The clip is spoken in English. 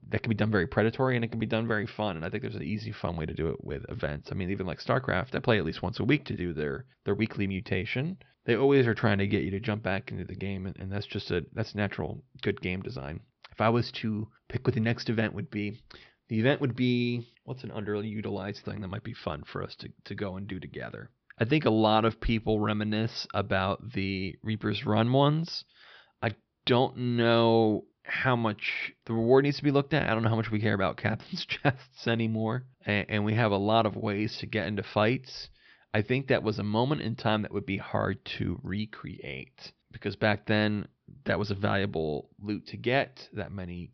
that can be done very predatory and it can be done very fun. And I think there's an easy, fun way to do it with events. I mean, even like Starcraft, I play at least once a week to do their their weekly mutation. They always are trying to get you to jump back into the game, and, and that's just a that's natural, good game design. If I was to pick what the next event would be, the event would be what's an underutilized thing that might be fun for us to, to go and do together. I think a lot of people reminisce about the Reaper's Run ones. Don't know how much the reward needs to be looked at. I don't know how much we care about captain's chests anymore. And, and we have a lot of ways to get into fights. I think that was a moment in time that would be hard to recreate because back then that was a valuable loot to get that many